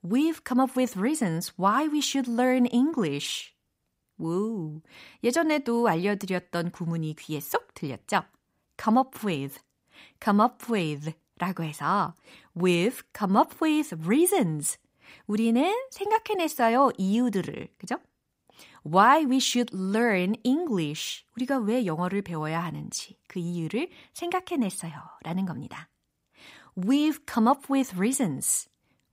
We've come up with reasons why we should learn English. Woo. 예전에도 알려드렸던 구문이 귀에 쏙 들렸죠? Come up with. Come up with. 라고 해서 We've come up with reasons. 우리는 생각해냈어요. 이유들을. 그죠? Why we should learn English. 우리가 왜 영어를 배워야 하는지. 그 이유를 생각해냈어요. 라는 겁니다. We've come up with reasons.